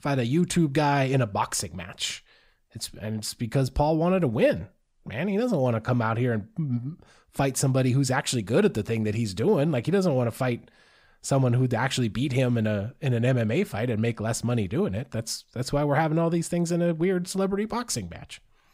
fight a YouTube guy in a boxing match, It's and it's because Paul wanted to win. Man, he doesn't want to come out here and fight somebody who's actually good at the thing that he's doing. Like he doesn't want to fight someone who'd actually beat him in a in an MMA fight and make less money doing it. That's that's why we're having all these things in a weird celebrity boxing match.